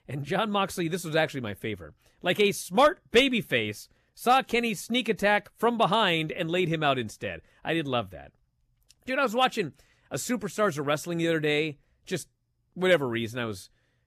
And John Moxley, this was actually my favorite. Like a smart baby face, saw Kenny's sneak attack from behind and laid him out instead. I did love that. Dude, I was watching a Superstars of Wrestling the other day. Just whatever reason, I was, I